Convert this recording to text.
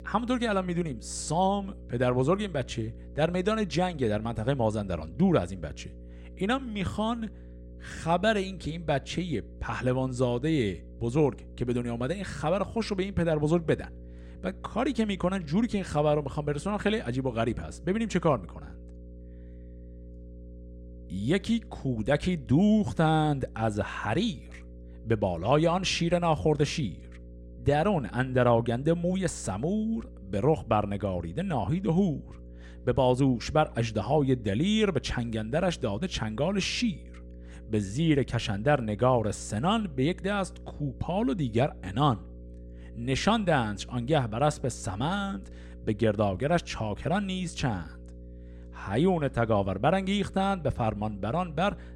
همونطور که الان میدونیم سام پدر بزرگ این بچه در میدان جنگ در منطقه مازندران دور از این بچه اینا میخوان خبر این که این بچه پهلوانزاده بزرگ که به دنیا اومده این خبر خوش رو به این پدر بزرگ بدن و کاری که میکنن جوری که این خبر رو میخوام برسونن خیلی عجیب و غریب هست ببینیم چه کار میکنند یکی کودکی دوختند از حریر به بالای آن شیر ناخورده شیر درون اندراغنده موی سمور به رخ برنگاریده ناهید و هور به بازوش بر اجده های دلیر به چنگندرش داده چنگال شیر به زیر کشندر نگار سنان به یک دست کوپال و دیگر انان نشان دنج آنگه بر اسب سمند به گرداگرش چاکران نیز چند حیون تگاور برانگیختند به فرمان بران بر